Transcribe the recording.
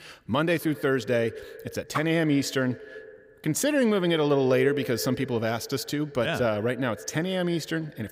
Monday through Thursday. It's at 10 a.m. Eastern. Considering moving it a little later because some people have asked us to, but yeah. uh, right now it's 10 a.m. Eastern. And